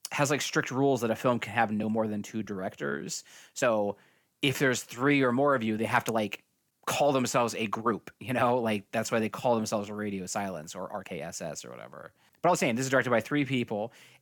has like strict rules that a film can have no more than two directors. So if there's three or more of you they have to like call themselves a group, you know, like that's why they call themselves Radio Silence or RKSs or whatever. But all the same, this is directed by three people.